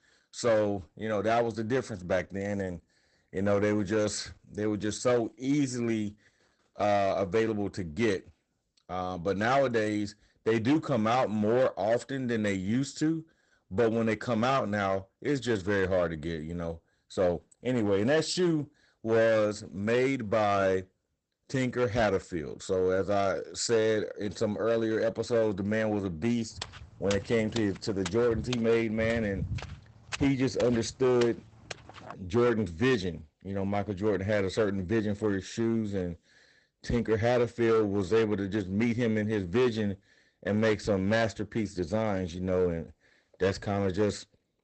So you know that was the difference back then, and you know they were just they were just so easily uh, available to get. Uh, but nowadays. They do come out more often than they used to, but when they come out now, it's just very hard to get, you know. So anyway, and that shoe was made by Tinker Hatterfield. So as I said in some earlier episodes, the man was a beast when it came to his, to the Jordans he made, man, and he just understood Jordan's vision. You know, Michael Jordan had a certain vision for his shoes, and Tinker Hatterfield was able to just meet him in his vision. And make some masterpiece designs, you know, and that's kind of just